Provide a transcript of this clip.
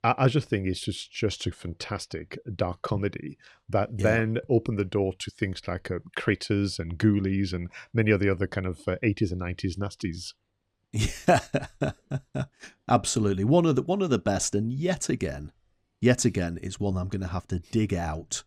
I just think it's just, just a fantastic dark comedy that yeah. then opened the door to things like uh, Craters and Ghoulies and many of the other kind of uh, 80s and 90s nasties. Yeah, absolutely. One of, the, one of the best, and yet again, yet again is one I'm going to have to dig out